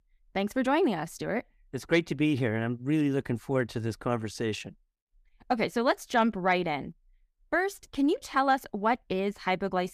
Thanks for joining us, Stuart. It's great to be here, and I'm really looking forward to this conversation. Okay, so let's jump right in. First, can you tell us what is